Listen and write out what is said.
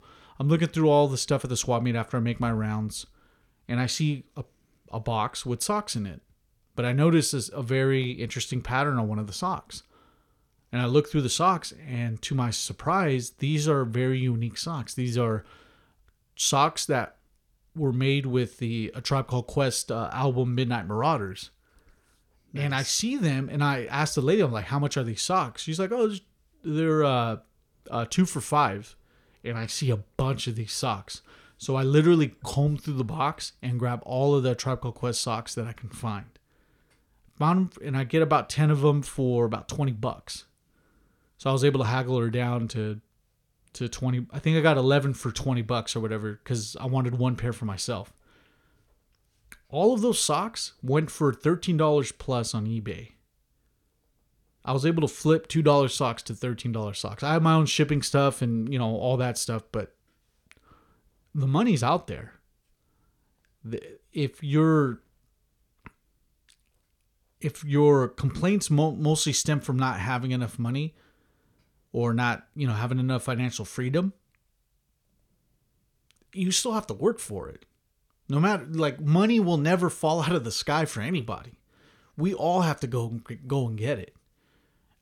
I'm looking through all the stuff at the swap meet after I make my rounds and I see a, a box with socks in it. But I notice a very interesting pattern on one of the socks. And I look through the socks and to my surprise, these are very unique socks. These are socks that were made with the A Tribe Called Quest uh, album Midnight Marauders. And I see them and I ask the lady I'm like how much are these socks? She's like oh they're uh, uh, 2 for 5 and I see a bunch of these socks. So I literally comb through the box and grab all of the tropical quest socks that I can find. Found and I get about 10 of them for about 20 bucks. So I was able to haggle her down to to 20 I think I got 11 for 20 bucks or whatever cuz I wanted one pair for myself all of those socks went for $13 plus on ebay i was able to flip $2 socks to $13 socks i have my own shipping stuff and you know all that stuff but the money's out there if you if your complaints mostly stem from not having enough money or not you know having enough financial freedom you still have to work for it no matter like money will never fall out of the sky for anybody. We all have to go go and get it.